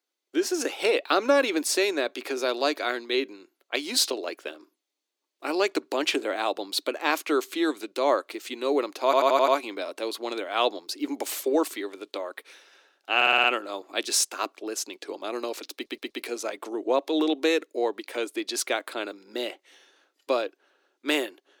this is a hit. I'm not even saying that because I like Iron Maiden. I used to like them, I liked a bunch of their albums. But after Fear of the Dark, if you know what I'm talking about, that was one of their albums, even before Fear of the Dark. I don't know. I just stopped listening to them. I don't know if it's because I grew up a little bit or because they just got kind of meh. But man,